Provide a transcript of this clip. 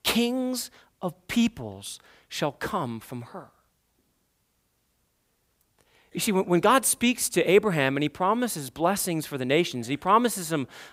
kings of peoples shall come from her you see when god speaks to abraham and he promises blessings for the nations he promises them